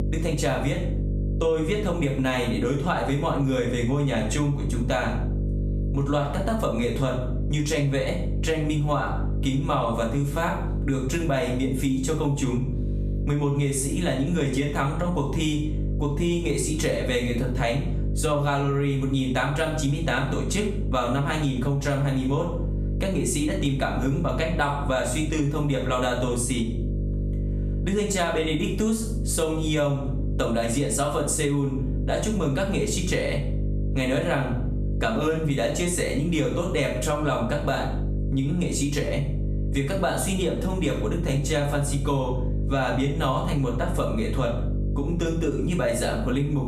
Đức Thanh Trà viết, tôi viết thông điệp này để đối thoại với mọi người về ngôi nhà chung của chúng ta. Một loạt các tác phẩm nghệ thuật như tranh vẽ, tranh minh họa, kính màu và thư pháp được trưng bày miễn phí cho công chúng. 11 nghệ sĩ là những người chiến thắng trong cuộc thi Cuộc thi nghệ sĩ trẻ về nghệ thuật thánh do Gallery 1898 tổ chức vào năm 2021. Các nghệ sĩ đã tìm cảm hứng bằng cách đọc và suy tư thông điệp Laudato Si. Đức thanh tra Benedictus Song Hyong, tổng đại diện giáo phận Seoul, đã chúc mừng các nghệ sĩ trẻ. Ngài nói rằng, cảm ơn vì đã chia sẻ những điều tốt đẹp trong lòng các bạn, những nghệ sĩ trẻ. Việc các bạn suy niệm thông điệp của Đức Thánh Cha Francisco và biến nó thành một tác phẩm nghệ thuật, cũng tương tự như bài giảng của linh